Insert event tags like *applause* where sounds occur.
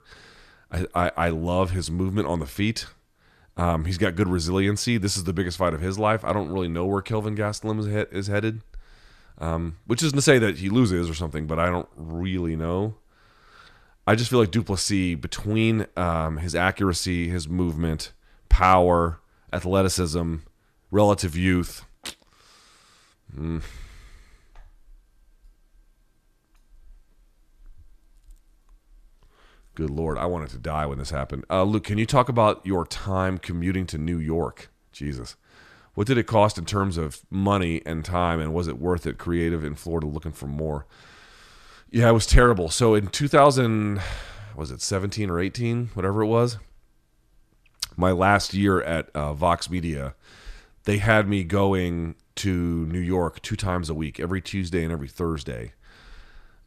I, I I love his movement on the feet. Um, he's got good resiliency. This is the biggest fight of his life. I don't really know where Kelvin Gastelum is, he- is headed. Um, which isn't to say that he loses or something, but I don't really know. I just feel like Duplessis, between um, his accuracy, his movement, power, athleticism, relative youth. *sniffs* Good Lord, I wanted to die when this happened. Uh, Luke, can you talk about your time commuting to New York? Jesus, what did it cost in terms of money and time, and was it worth it? Creative in Florida, looking for more. Yeah, it was terrible. So in 2000, was it 17 or 18, whatever it was, my last year at uh, Vox Media, they had me going to New York two times a week, every Tuesday and every Thursday.